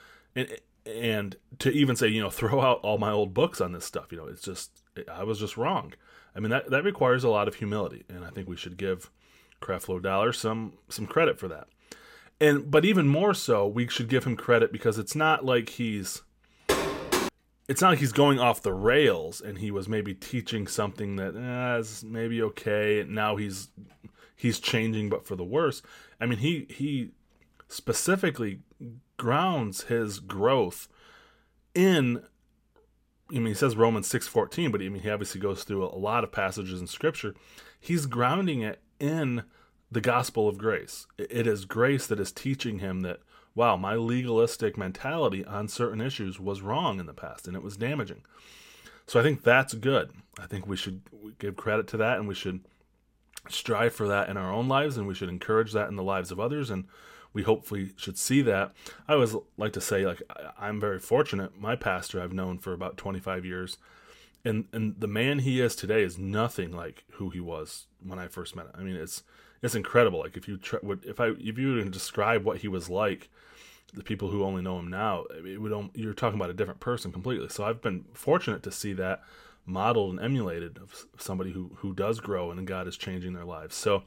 and and to even say you know throw out all my old books on this stuff you know it's just it, i was just wrong i mean that that requires a lot of humility and i think we should give Craflow dollar some some credit for that and but even more so, we should give him credit because it's not like he's it's not like he's going off the rails and he was maybe teaching something that eh, maybe okay and now he's he's changing but for the worse. I mean he he specifically grounds his growth in I mean he says Romans six fourteen, but I mean he obviously goes through a lot of passages in scripture. He's grounding it in the gospel of grace. It is grace that is teaching him that, wow, my legalistic mentality on certain issues was wrong in the past and it was damaging. So I think that's good. I think we should give credit to that and we should strive for that in our own lives and we should encourage that in the lives of others and we hopefully should see that. I always like to say, like, I'm very fortunate. My pastor, I've known for about 25 years, and and the man he is today is nothing like who he was when I first met him. I mean, it's. It's incredible. Like if you tr- would, if I, if you were to describe what he was like, the people who only know him now, it would, You're talking about a different person completely. So I've been fortunate to see that modeled and emulated of somebody who, who does grow and God is changing their lives. So